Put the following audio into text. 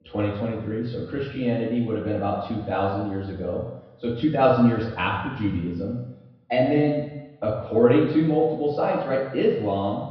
So Christianity would have been about 2,000 years ago. So 2,000 years after Judaism, and then. According to multiple sites, right, Islam